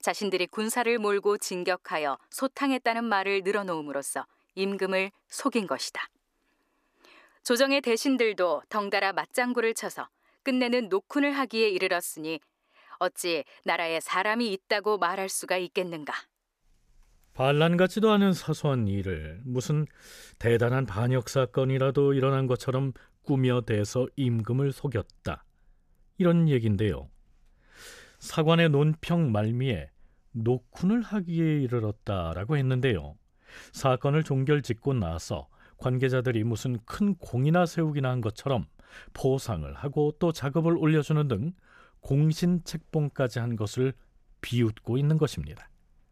자신들이 군사를 몰고 진격하여 소탕했다는 말을 늘어놓음으로써 임금을 속인 것이다. 조정의 대신들도 덩달아 맞장구를 쳐서 끝내는 노쿤을 하기에 이르렀으니 어찌 나라에 사람이 있다고 말할 수가 있겠는가. 반란 같지도 않은 사소한 일을 무슨 대단한 반역 사건이라도 일어난 것처럼 꾸며대서 임금을 속였다. 이런 얘기인데요. 사관의 논평 말미에 노쿤을 하기에 이르렀다라고 했는데요 사건을 종결 짓고 나서 관계자들이 무슨 큰 공이나 세우기나 한 것처럼 보상을 하고 또 작업을 올려주는 등 공신책봉까지 한 것을 비웃고 있는 것입니다